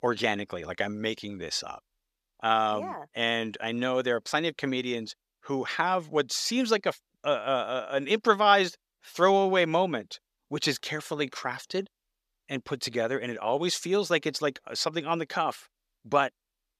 organically like i'm making this up um, yeah. and i know there are plenty of comedians who have what seems like a, a, a an improvised throwaway moment which is carefully crafted and put together. And it always feels like it's like something on the cuff, but